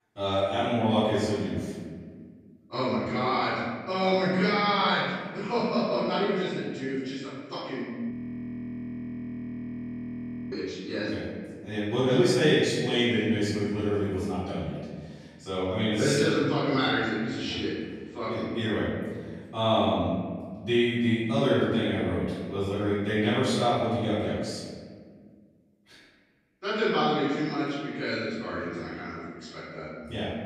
Uh Adam Warlock is a doof oh my god oh my god oh, not even just a doof just a fucking bitch yes okay yeah but at least they explained that he basically literally was not done yet so i mean it's, it doesn't fucking matter he's a piece of shit yeah. fuck yeah. him either way um the the other thing i wrote was literally they never stop with the yuck yucks that didn't bother me too much because it's guardians and i kind of expect that yeah